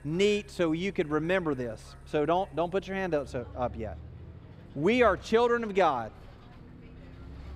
neat so you could remember this. So don't don't put your hand up so up yet. We are children of God,